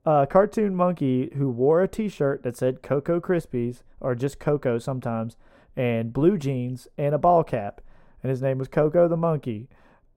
a cartoon monkey who wore a t shirt that said Coco Krispies or just Coco sometimes, and blue jeans and a ball cap. And his name was Coco the Monkey.